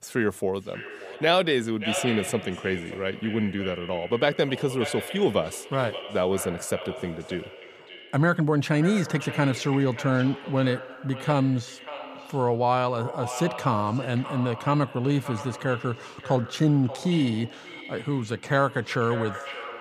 three or four of them. Nowadays, it would be seen as something crazy, right? You wouldn't do that at all. But back then, because there were so few of us, right. that was an accepted thing to do. American-born Chinese takes a kind of surreal turn when it becomes, for a while, a, a sitcom, and, and the comic relief is this character called Chin Ki, Qi, uh, who's a caricature with